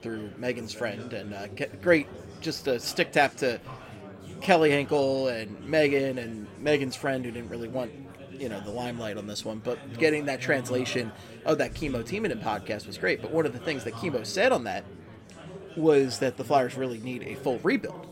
through Megan's friend, and uh, ke- great just a stick tap to Kelly Hinkle and Megan and Megan's friend who didn't really want. You know, the limelight on this one, but getting that translation of that Chemo Team in a podcast was great. But one of the things that Chemo said on that was that the Flyers really need a full rebuild.